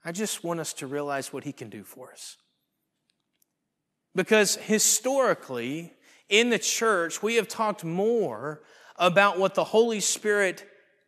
I just want us to realize what he can do for us. Because historically in the church, we have talked more about what the Holy Spirit